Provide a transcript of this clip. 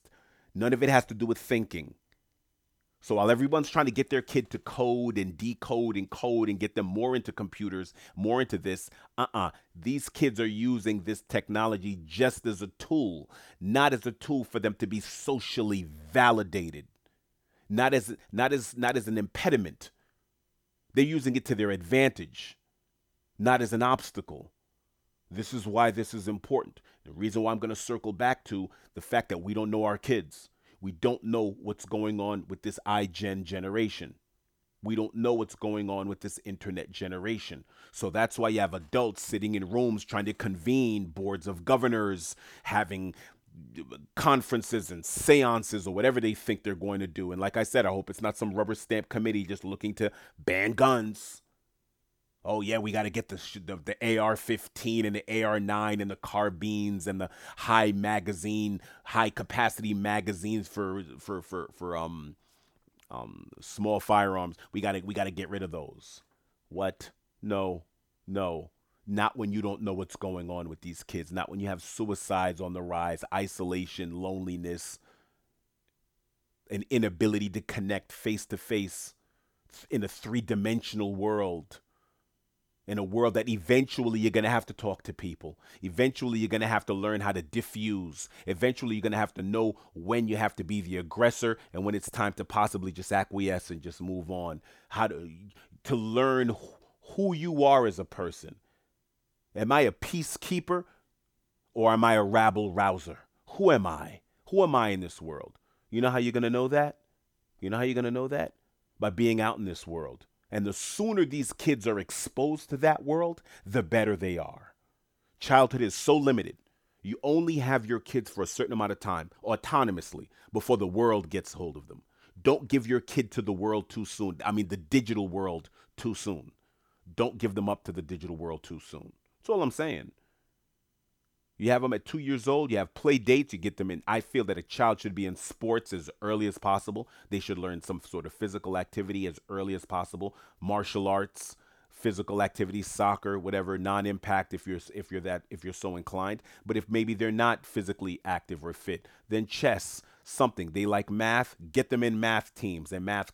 none of it has to do with thinking so while everyone's trying to get their kid to code and decode and code and get them more into computers more into this uh uh-uh. uh these kids are using this technology just as a tool not as a tool for them to be socially validated not as not as not as an impediment they're using it to their advantage not as an obstacle this is why this is important the reason why I'm going to circle back to the fact that we don't know our kids. We don't know what's going on with this iGen generation. We don't know what's going on with this internet generation. So that's why you have adults sitting in rooms trying to convene boards of governors, having conferences and seances or whatever they think they're going to do. And like I said, I hope it's not some rubber stamp committee just looking to ban guns. Oh yeah, we gotta get the the, the AR fifteen and the AR nine and the carbines and the high magazine, high capacity magazines for for for, for um, um, small firearms. We gotta we gotta get rid of those. What? No, no, not when you don't know what's going on with these kids. Not when you have suicides on the rise, isolation, loneliness, an inability to connect face to face in a three dimensional world. In a world that eventually you're gonna have to talk to people. Eventually you're gonna have to learn how to diffuse. Eventually you're gonna have to know when you have to be the aggressor and when it's time to possibly just acquiesce and just move on. How to, to learn wh- who you are as a person. Am I a peacekeeper or am I a rabble rouser? Who am I? Who am I in this world? You know how you're gonna know that? You know how you're gonna know that? By being out in this world. And the sooner these kids are exposed to that world, the better they are. Childhood is so limited. You only have your kids for a certain amount of time autonomously before the world gets hold of them. Don't give your kid to the world too soon. I mean, the digital world too soon. Don't give them up to the digital world too soon. That's all I'm saying you have them at two years old you have play dates you get them in i feel that a child should be in sports as early as possible they should learn some sort of physical activity as early as possible martial arts physical activity soccer whatever non-impact if you're if you're that if you're so inclined but if maybe they're not physically active or fit then chess something they like math get them in math teams and math